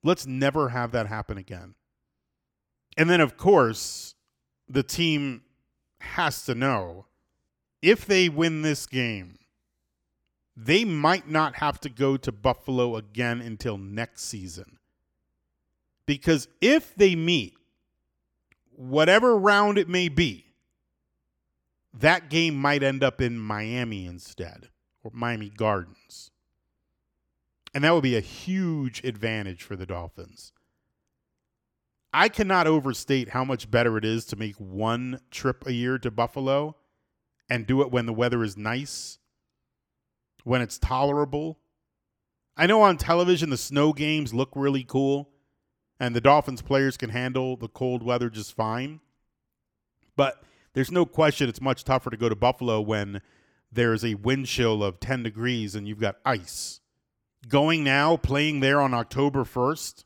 Let's never have that happen again. And then, of course, the team has to know if they win this game, they might not have to go to Buffalo again until next season. Because if they meet, Whatever round it may be, that game might end up in Miami instead or Miami Gardens. And that would be a huge advantage for the Dolphins. I cannot overstate how much better it is to make one trip a year to Buffalo and do it when the weather is nice, when it's tolerable. I know on television the snow games look really cool. And the Dolphins players can handle the cold weather just fine. But there's no question it's much tougher to go to Buffalo when there's a wind chill of 10 degrees and you've got ice. Going now, playing there on October 1st,